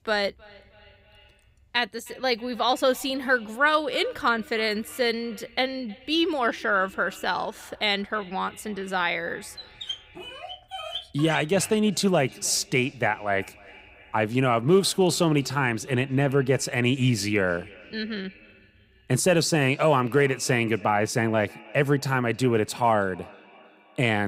but at this like we've also seen her grow in confidence and and be more sure of herself and her wants and desires yeah i guess they need to like state that like i've you know i've moved school so many times and it never gets any easier hmm instead of saying oh i'm great at saying goodbye saying like every time i do it it's hard